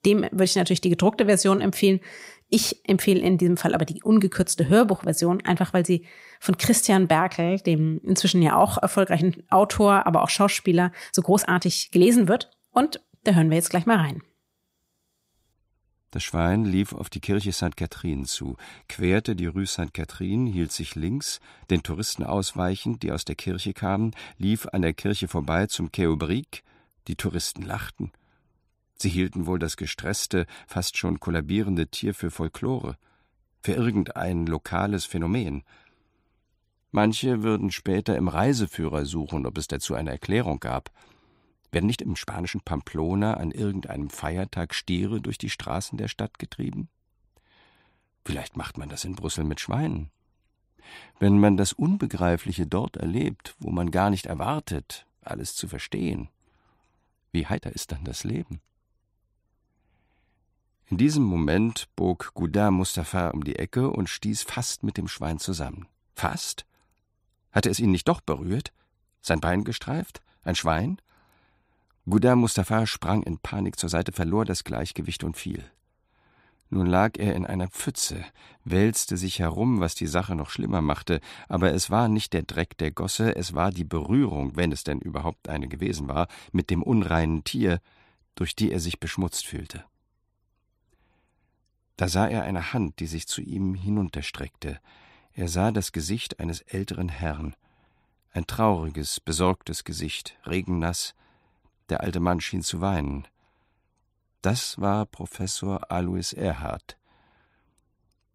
dem würde ich natürlich die gedruckte Version empfehlen. Ich empfehle in diesem Fall aber die ungekürzte Hörbuchversion, einfach weil sie von Christian Berkel, dem inzwischen ja auch erfolgreichen Autor, aber auch Schauspieler, so großartig gelesen wird. Und da hören wir jetzt gleich mal rein. Das Schwein lief auf die Kirche St. Catherine zu, querte die Rue St. Catherine, hielt sich links, den Touristen ausweichend, die aus der Kirche kamen, lief an der Kirche vorbei zum Keobrik Die Touristen lachten. Sie hielten wohl das gestresste, fast schon kollabierende Tier für Folklore, für irgendein lokales Phänomen. Manche würden später im Reiseführer suchen, ob es dazu eine Erklärung gab. Werden nicht im spanischen Pamplona an irgendeinem Feiertag Stiere durch die Straßen der Stadt getrieben? Vielleicht macht man das in Brüssel mit Schweinen. Wenn man das Unbegreifliche dort erlebt, wo man gar nicht erwartet, alles zu verstehen, wie heiter ist dann das Leben? In diesem Moment bog Gouda Mustafa um die Ecke und stieß fast mit dem Schwein zusammen. Fast? Hatte es ihn nicht doch berührt? Sein Bein gestreift? Ein Schwein? Gouda Mustafa sprang in Panik zur Seite, verlor das Gleichgewicht und fiel. Nun lag er in einer Pfütze, wälzte sich herum, was die Sache noch schlimmer machte, aber es war nicht der Dreck der Gosse, es war die Berührung, wenn es denn überhaupt eine gewesen war, mit dem unreinen Tier, durch die er sich beschmutzt fühlte. Da sah er eine Hand, die sich zu ihm hinunterstreckte. Er sah das Gesicht eines älteren Herrn ein trauriges besorgtes gesicht regennass der alte mann schien zu weinen das war professor alois erhard